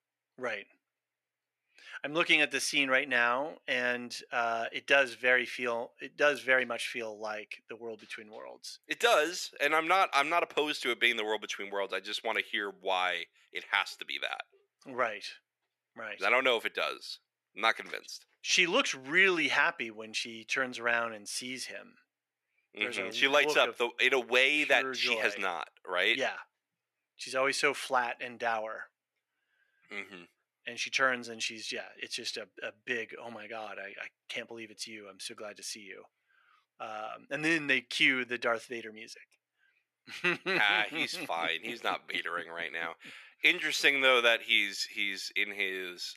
Right. I'm looking at the scene right now, and uh it does very feel it does very much feel like the world between worlds it does and i'm not i'm not opposed to it being the world between worlds. I just want to hear why it has to be that right right i don't know if it does i'm not convinced she looks really happy when she turns around and sees him mm-hmm. a, she lights up the, in a way that joy. she has not right yeah she's always so flat and dour mm-hmm. And she turns and she's, yeah, it's just a, a big, oh my God, I, I can't believe it's you. I'm so glad to see you. Um, and then they cue the Darth Vader music. ah, he's fine. He's not batering right now. Interesting, though, that he's, he's in his